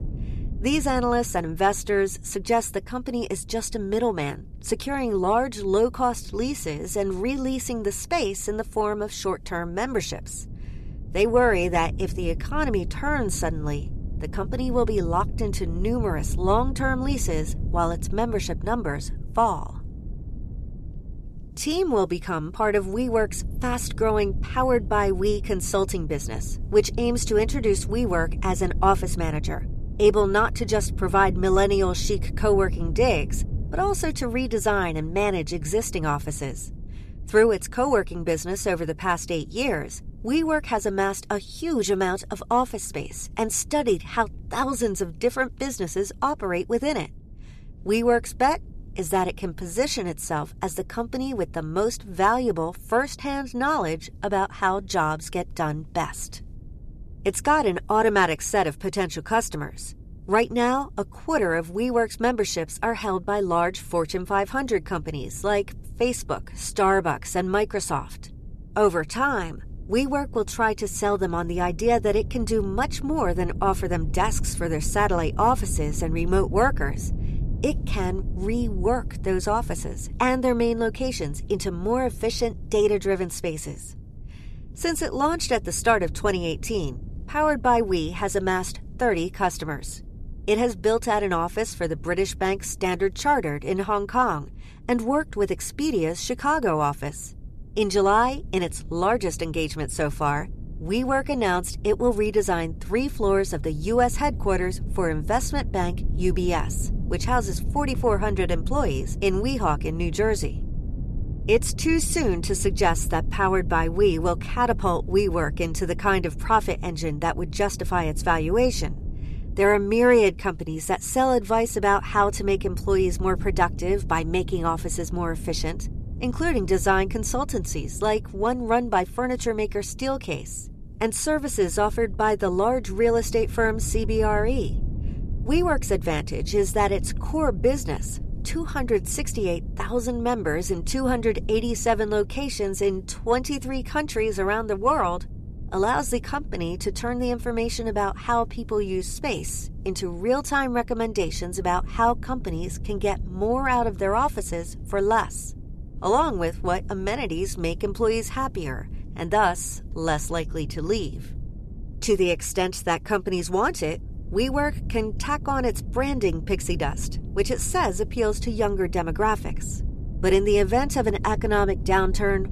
These analysts and investors suggest the company is just a middleman, securing large, low cost leases and releasing the space in the form of short term memberships. They worry that if the economy turns suddenly, the company will be locked into numerous long term leases while its membership numbers fall. Team will become part of WeWork's fast-growing, powered by We consulting business, which aims to introduce WeWork as an office manager, able not to just provide millennial chic co-working digs, but also to redesign and manage existing offices. Through its co-working business over the past eight years, WeWork has amassed a huge amount of office space and studied how thousands of different businesses operate within it. WeWork's bet. Is that it can position itself as the company with the most valuable first hand knowledge about how jobs get done best. It's got an automatic set of potential customers. Right now, a quarter of WeWork's memberships are held by large Fortune 500 companies like Facebook, Starbucks, and Microsoft. Over time, WeWork will try to sell them on the idea that it can do much more than offer them desks for their satellite offices and remote workers. It can rework those offices and their main locations into more efficient data driven spaces. Since it launched at the start of 2018, Powered by We has amassed 30 customers. It has built out an office for the British bank Standard Chartered in Hong Kong and worked with Expedia's Chicago office. In July, in its largest engagement so far, WeWork announced it will redesign three floors of the U.S. headquarters for investment bank UBS which houses 4400 employees in Weehawken, in New Jersey. It's too soon to suggest that Powered by We will catapult WeWork into the kind of profit engine that would justify its valuation. There are myriad companies that sell advice about how to make employees more productive by making offices more efficient, including design consultancies like one run by furniture maker Steelcase, and services offered by the large real estate firm CBRE. WeWork's advantage is that its core business, 268,000 members in 287 locations in 23 countries around the world, allows the company to turn the information about how people use space into real time recommendations about how companies can get more out of their offices for less, along with what amenities make employees happier and thus less likely to leave. To the extent that companies want it, WeWork can tack on its branding pixie dust, which it says appeals to younger demographics. But in the event of an economic downturn,